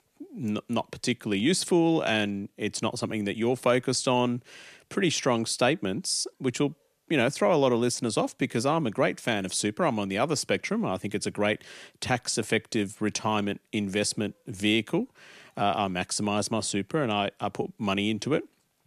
not particularly useful and it's not something that you're focused on pretty strong statements which will you know throw a lot of listeners off because i'm a great fan of super i'm on the other spectrum i think it's a great tax effective retirement investment vehicle uh, i maximise my super and I, I put money into it